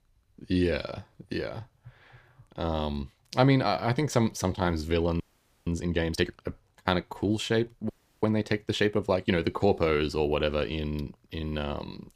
Yeah, yeah. Um, I mean, I, I think some sometimes villains in games take. Kind of cool shape when they take the shape of like you know the corpos or whatever in in um,